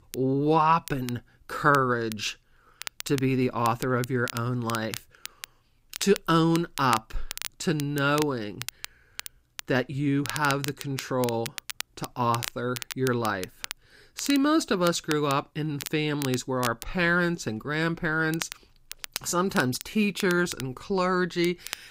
whopping courage to be the author of your own life, to own up to knowing that you have the control. To author your life. See, most of us grew up in families where our parents and grandparents, sometimes teachers and clergy,